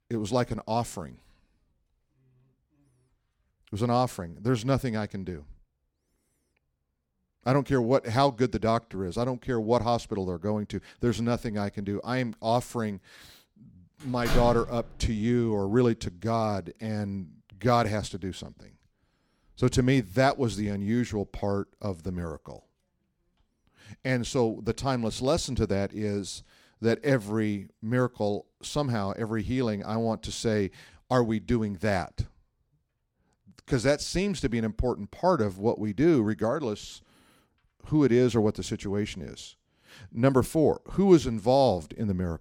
it was like an offering. It was an offering. There's nothing I can do. I don't care what how good the doctor is, I don't care what hospital they're going to, there's nothing I can do. I'm offering my daughter up to you, or really to God, and God has to do something. So, to me, that was the unusual part of the miracle. And so, the timeless lesson to that is that every miracle, somehow, every healing, I want to say, Are we doing that? Because that seems to be an important part of what we do, regardless who it is or what the situation is. Number four, who is involved in the